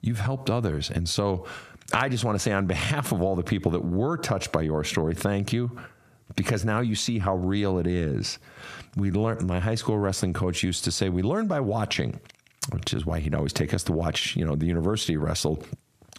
You've helped others, and so i just want to say on behalf of all the people that were touched by your story thank you because now you see how real it is we learn my high school wrestling coach used to say we learn by watching which is why he'd always take us to watch you know the university wrestle